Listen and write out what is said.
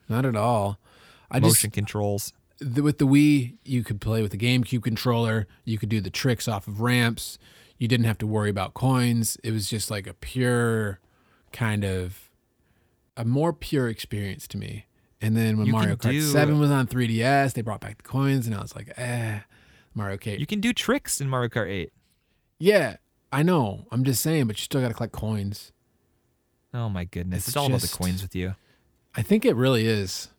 Not at all. I motion just motion controls. The, with the Wii, you could play with the GameCube controller, you could do the tricks off of ramps. You didn't have to worry about coins. It was just like a pure kind of a more pure experience to me. And then when you Mario Kart do. Seven was on 3DS, they brought back the coins, and I was like, "Eh, Mario Kart." You can do tricks in Mario Kart Eight. Yeah, I know. I'm just saying, but you still gotta collect coins. Oh my goodness! It's, it's all just, about the coins with you. I think it really is.